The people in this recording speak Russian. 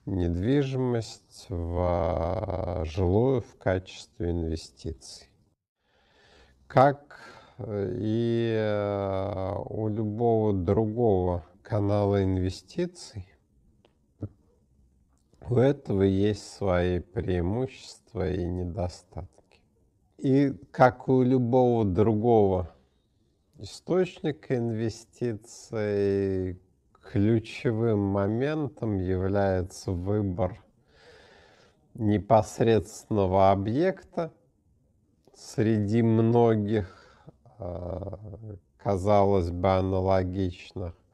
недвижимость в жилую в качестве инвестиций. Как и у любого другого канала инвестиций, у этого есть свои преимущества и недостатки. И как и у любого другого источника инвестиций, ключевым моментом является выбор непосредственного объекта среди многих, казалось бы, аналогичных,